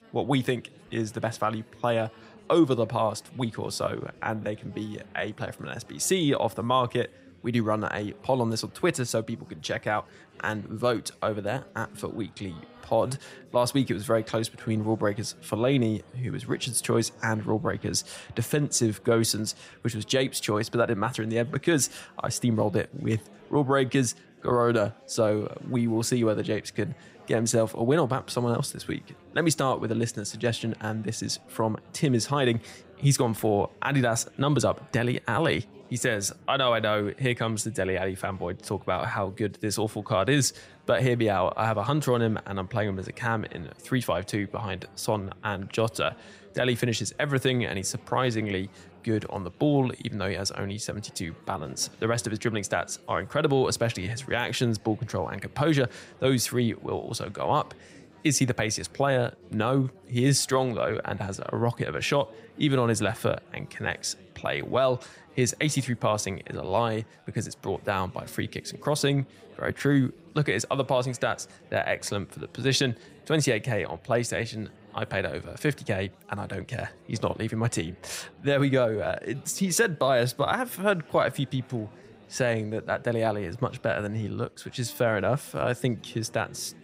what we think is the best value player over the past week or so and they can be a player from an sbc off the market we do run a poll on this on Twitter so people can check out and vote over there at Foot Weekly Pod. Last week it was very close between Rule Breakers for who was Richard's choice, and Rule Breakers Defensive Gosens, which was Jape's choice, but that didn't matter in the end because I steamrolled it with Rule Breakers Garoda. So we will see whether Japes can get himself a win or perhaps someone else this week. Let me start with a listener suggestion, and this is from Tim is hiding. He's gone for Adidas numbers up, Delhi Alley. He says, "I know, I know. Here comes the Delhi Ali fanboy to talk about how good this awful card is. But hear me out. I have a hunter on him, and I'm playing him as a cam in three-five-two behind Son and Jota. Delhi finishes everything, and he's surprisingly good on the ball, even though he has only 72 balance. The rest of his dribbling stats are incredible, especially his reactions, ball control, and composure. Those three will also go up." is he the paciest player no he is strong though and has a rocket of a shot even on his left foot and connects play well his 83 passing is a lie because it's brought down by free kicks and crossing very true look at his other passing stats they're excellent for the position 28k on playstation i paid over 50k and i don't care he's not leaving my team there we go uh, it's, he said bias but i have heard quite a few people saying that that deli ali is much better than he looks which is fair enough i think his stats